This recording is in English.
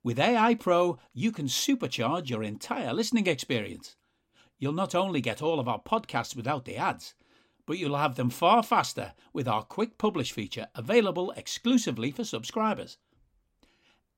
With AI Pro, you can supercharge your entire listening experience. You'll not only get all of our podcasts without the ads, but you'll have them far faster with our quick publish feature available exclusively for subscribers.